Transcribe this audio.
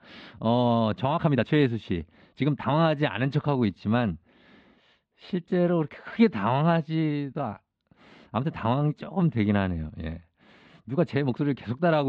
어 정확합니다 최예수씨 지금 당황하지 않은 척하고 있지만 실제로 그렇게 크게 당황하지도 않... 아무튼 당황이 조금 되긴 하네요. 예 누가 제 목소리를 계속